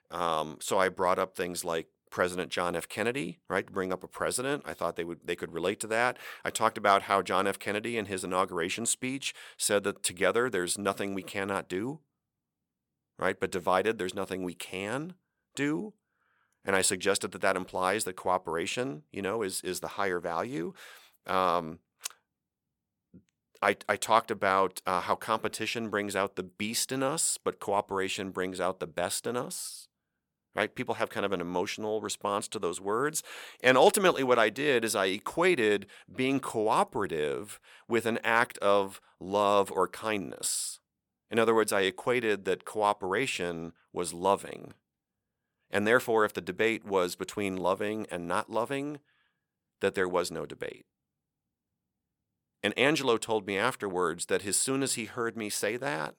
Um, so I brought up things like President John F Kennedy, right? Bring up a president, I thought they would they could relate to that. I talked about how John F Kennedy in his inauguration speech said that together there's nothing we cannot do, right? But divided there's nothing we can do. And I suggested that that implies that cooperation, you know, is is the higher value. Um, I I talked about uh, how competition brings out the beast in us, but cooperation brings out the best in us right people have kind of an emotional response to those words and ultimately what i did is i equated being cooperative with an act of love or kindness in other words i equated that cooperation was loving and therefore if the debate was between loving and not loving that there was no debate and angelo told me afterwards that as soon as he heard me say that